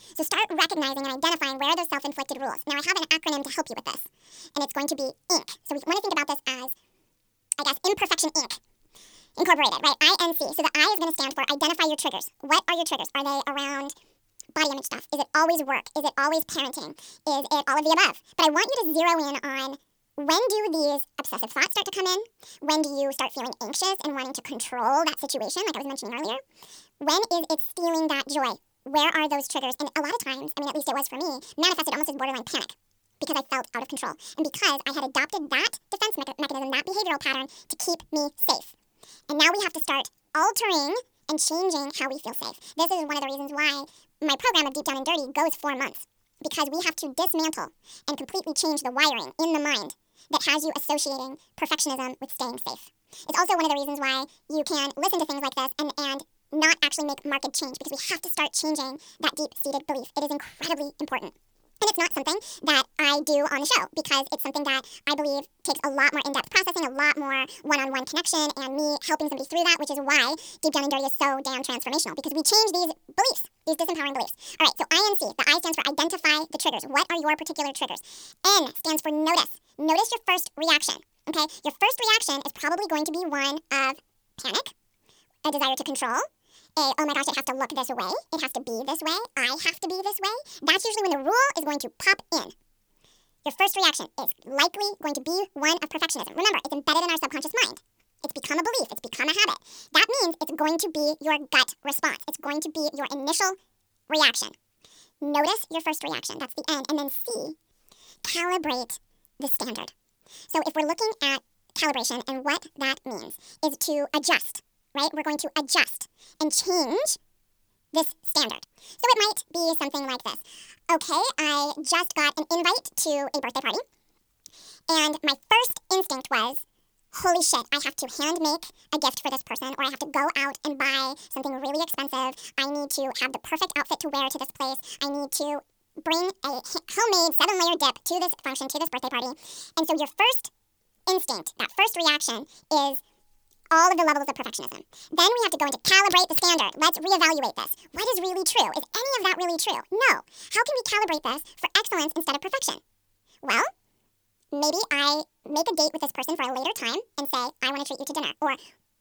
so start recognizing and identifying where are those self-inflicted rules now i have an acronym to help you with this and it's going to be ink so we want to think about this as i guess imperfection ink Incorporated, right? INC. So the I is going to stand for identify your triggers. What are your triggers? Are they around body image stuff? Is it always work? Is it always parenting? Is it all of the above? But I want you to zero in on when do these obsessive thoughts start to come in? When do you start feeling anxious and wanting to control that situation? Like I was mentioning earlier. When is it stealing that joy? Where are those triggers? And a lot of times, I mean, at least it was for me, manifested almost as borderline panic because I felt out of control and because I had adopted that defense me- mechanism, that behavioral pattern to keep me safe. And now we have to start altering and changing how we feel safe. This is one of the reasons why. My program of Deep Down and Dirty goes four months because we have to dismantle and completely change the wiring in the mind that has you associating perfectionism with staying safe. It's also one of the reasons why you can listen to things like this and, and not actually make marked change because we have to start changing that deep seated belief. It is incredibly important. And it's not something that I do on the show because it's something that I believe takes a lot more in depth processing, a lot more one on one connection, and me helping somebody through that, which is why Deep Down and Dirty is so damn transformational because we change these beliefs, these disempowering beliefs. All right, so INC, the I stands for identify the triggers. What are your particular triggers? N stands for notice. Notice your first reaction. Okay. Your first reaction is probably going to be one of panic, a desire to control, a oh my gosh, it has to look this way. It has to be this way. I have to be this way. That's usually when the rule is going to pop in. Your first reaction is likely going to be one of perfectionism. Remember, it's embedded in our subconscious mind. It's become a belief, it's become a habit. That means it's going to be your gut response. It's going to be your initial reaction. Notice your first reaction. That's the N and then C calibrate the standard. So if we're looking at Calibration and what that means is to adjust, right? We're going to adjust and change this standard. So it might be something like this Okay, I just got an invite to a birthday party, and my first instinct was, Holy shit, I have to hand make. A gift for this person, or I have to go out and buy something really expensive. I need to have the perfect outfit to wear to this place. I need to bring a homemade seven layer dip to this function, to this birthday party. And so your first instinct, that first reaction is. All of the levels of perfectionism. Then we have to go into calibrate the standard. Let's reevaluate this. What is really true? Is any of that really true? No. How can we calibrate this for excellence instead of perfection? Well, maybe I make a date with this person for a later time and say, I want to treat you to dinner, or